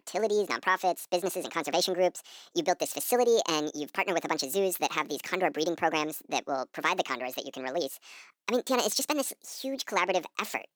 nonprofits, businesses, and conservation groups. You built this facility and you've partnered with a bunch of zoos that have these condor breeding programs that will provide the condors that you can release. I mean, Tiana, it's just been this huge collaborative effort.